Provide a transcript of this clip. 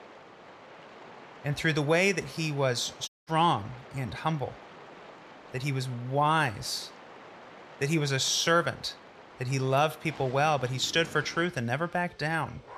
And through the way that he was strong and humble, that he was wise, that he was a servant, that he loved people well, but he stood for truth and never backed down